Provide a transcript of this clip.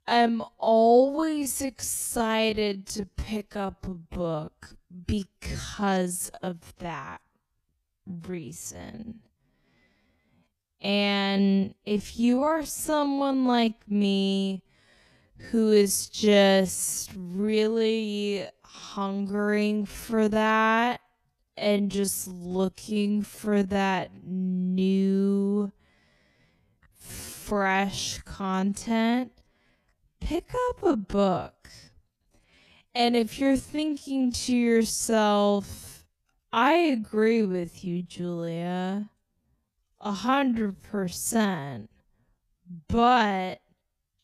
i'm always excited to pick up a book because of that reason and if you are someone like me who is just really hungering for that and just looking for that new fresh content Pick up a book. And if you're thinking to yourself, I agree with you, Julia, 100%, but